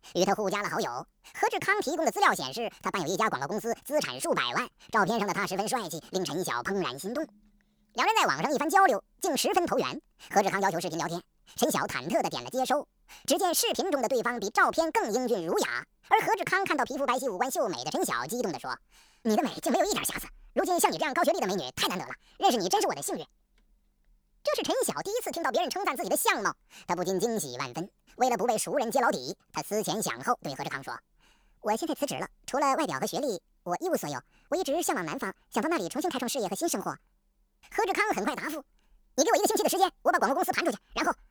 ，与他互加了好友。何志康提供的资料显示，他办有一家广告公司，资产数百万。照片上的他十分帅气，令陈晓怦然心动。两人在网上一番交流，竟十分投缘。何志康要求视频聊天。陈晓忐忑地点了接收，只见视频中的对方比照片更英俊儒雅。而何志康看到皮肤白皙、五官秀美的陈晓，激动地说：“你的美竟没有一点瑕疵！如今像你这样高学历的美女太难得了，认识你真是我的幸运。”这是陈晓第一次听到别人称赞自己的相貌，他不禁惊喜万分。为了不被熟人揭老底，他思前想后，对何志康说：“我现在辞职了，除了外表和学历，我一无所有。我一直向往南方，想到那里重新开创事业和新生活。”何志康很快答复：“你给我一个星期的时间，我把广告公司盘出去，然后